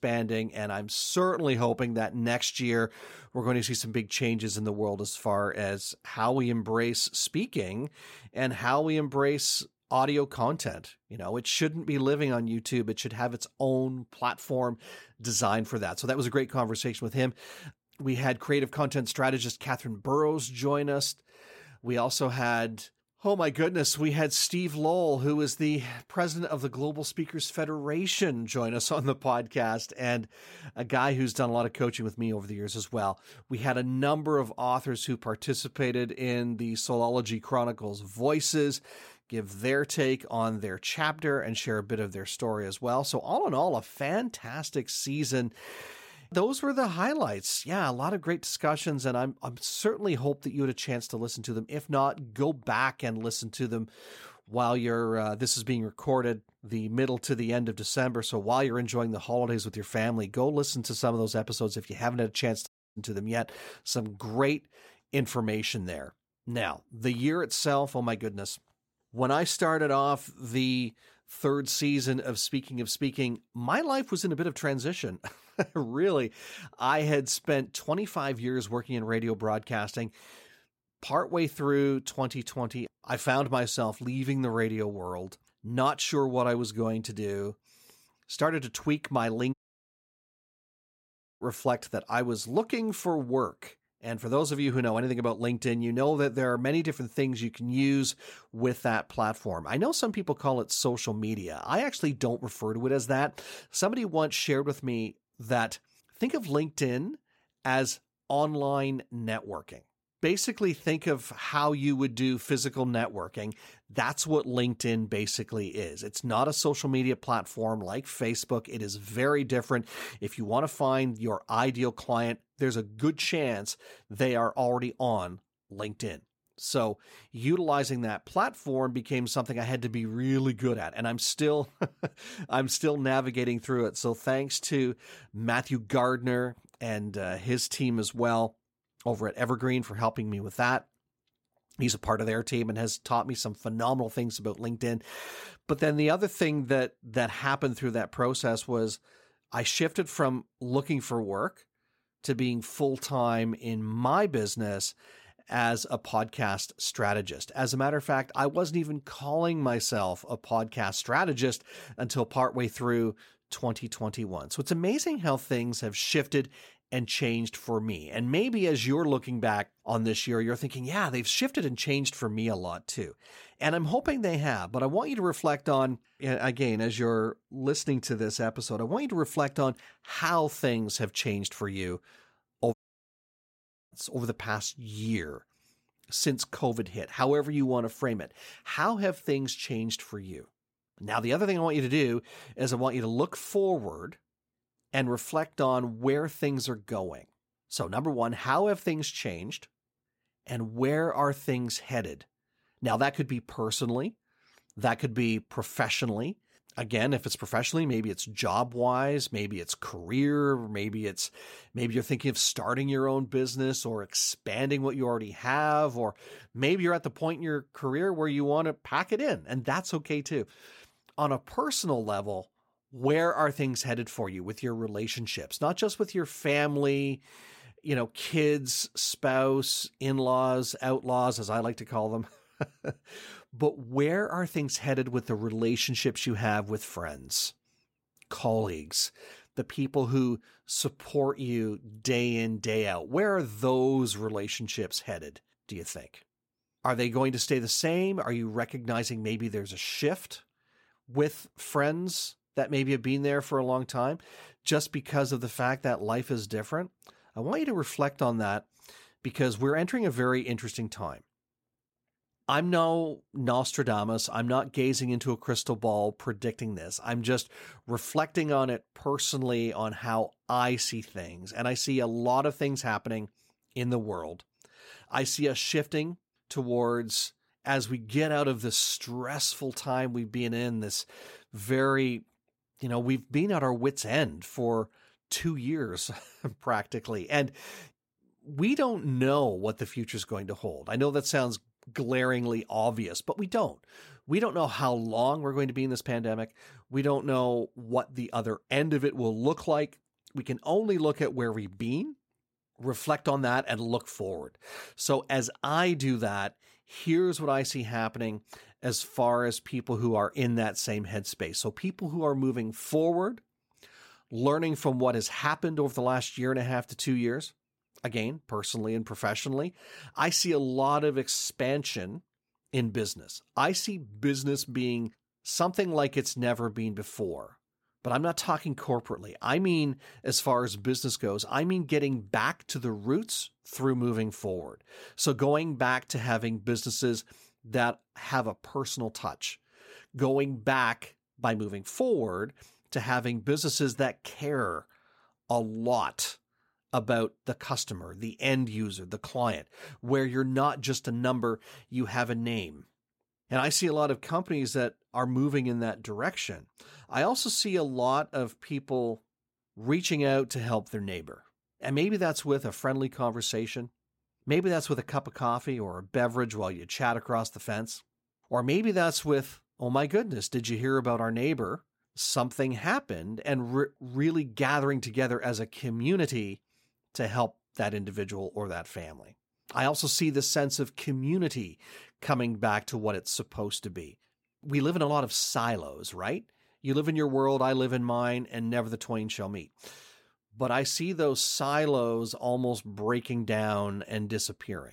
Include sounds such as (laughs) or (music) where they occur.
And I'm certainly hoping that next year we're going to see some big changes in the world as far as how we embrace speaking and how we embrace audio content. You know, it shouldn't be living on YouTube, it should have its own platform designed for that. So that was a great conversation with him we had creative content strategist catherine burrows join us we also had oh my goodness we had steve lowell who is the president of the global speakers federation join us on the podcast and a guy who's done a lot of coaching with me over the years as well we had a number of authors who participated in the solology chronicles voices give their take on their chapter and share a bit of their story as well so all in all a fantastic season those were the highlights yeah a lot of great discussions and I'm, I'm certainly hope that you had a chance to listen to them if not go back and listen to them while you're uh, this is being recorded the middle to the end of december so while you're enjoying the holidays with your family go listen to some of those episodes if you haven't had a chance to listen to them yet some great information there now the year itself oh my goodness when I started off the third season of Speaking of Speaking, my life was in a bit of transition. (laughs) really, I had spent 25 years working in radio broadcasting. Partway through 2020, I found myself leaving the radio world, not sure what I was going to do, started to tweak my LinkedIn it reflect that I was looking for work. And for those of you who know anything about LinkedIn, you know that there are many different things you can use with that platform. I know some people call it social media. I actually don't refer to it as that. Somebody once shared with me that think of LinkedIn as online networking. Basically think of how you would do physical networking. That's what LinkedIn basically is. It's not a social media platform like Facebook. It is very different. If you want to find your ideal client, there's a good chance they are already on LinkedIn. So utilizing that platform became something I had to be really good at. And I'm still, (laughs) I'm still navigating through it. So thanks to Matthew Gardner and uh, his team as well over at Evergreen for helping me with that. He's a part of their team and has taught me some phenomenal things about LinkedIn. But then the other thing that that happened through that process was I shifted from looking for work to being full-time in my business. As a podcast strategist. As a matter of fact, I wasn't even calling myself a podcast strategist until partway through 2021. So it's amazing how things have shifted and changed for me. And maybe as you're looking back on this year, you're thinking, yeah, they've shifted and changed for me a lot too. And I'm hoping they have, but I want you to reflect on, again, as you're listening to this episode, I want you to reflect on how things have changed for you. Over months, over the past year, since COVID hit, however you want to frame it, how have things changed for you? Now, the other thing I want you to do is I want you to look forward and reflect on where things are going. So, number one, how have things changed and where are things headed? Now, that could be personally, that could be professionally. Again, if it's professionally, maybe it's job wise, maybe it's career, maybe it's maybe you're thinking of starting your own business or expanding what you already have, or maybe you're at the point in your career where you want to pack it in, and that's okay too. On a personal level, where are things headed for you with your relationships? Not just with your family, you know, kids, spouse, in laws, outlaws, as I like to call them. (laughs) (laughs) but where are things headed with the relationships you have with friends, colleagues, the people who support you day in, day out? Where are those relationships headed? Do you think? Are they going to stay the same? Are you recognizing maybe there's a shift with friends that maybe have been there for a long time just because of the fact that life is different? I want you to reflect on that because we're entering a very interesting time. I'm no Nostradamus. I'm not gazing into a crystal ball predicting this. I'm just reflecting on it personally on how I see things. And I see a lot of things happening in the world. I see us shifting towards, as we get out of this stressful time we've been in, this very, you know, we've been at our wits' end for two years (laughs) practically. And we don't know what the future is going to hold. I know that sounds. Glaringly obvious, but we don't. We don't know how long we're going to be in this pandemic. We don't know what the other end of it will look like. We can only look at where we've been, reflect on that, and look forward. So, as I do that, here's what I see happening as far as people who are in that same headspace. So, people who are moving forward, learning from what has happened over the last year and a half to two years. Again, personally and professionally, I see a lot of expansion in business. I see business being something like it's never been before. But I'm not talking corporately. I mean, as far as business goes, I mean getting back to the roots through moving forward. So, going back to having businesses that have a personal touch, going back by moving forward to having businesses that care a lot. About the customer, the end user, the client, where you're not just a number, you have a name. And I see a lot of companies that are moving in that direction. I also see a lot of people reaching out to help their neighbor. And maybe that's with a friendly conversation. Maybe that's with a cup of coffee or a beverage while you chat across the fence. Or maybe that's with, oh my goodness, did you hear about our neighbor? Something happened and re- really gathering together as a community. To help that individual or that family, I also see the sense of community coming back to what it's supposed to be. We live in a lot of silos, right? You live in your world, I live in mine, and never the twain shall meet. But I see those silos almost breaking down and